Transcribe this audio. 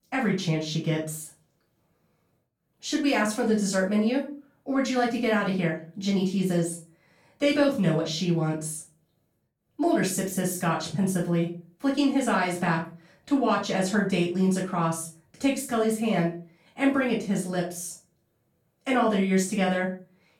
every chance she gets. Should we ask for the dessert menu, or would you like to get out of here? Jenny teases. They both know what she wants. Mulder sips his scotch pensively, flicking his eyes back. To watch as her date leans across to take Scully's hand and bring it to his lips. In all their years together,